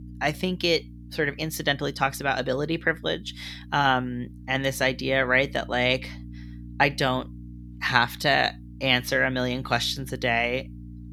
it, I think it Sort of incidentally talks about ability privilege um, and this idea, right? That like I don't have to answer a million questions a day